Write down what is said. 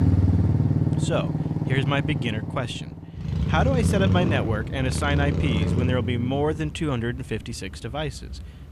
So, here's my beginner question How do I set up my network and assign IPs when there will be more than 256 devices?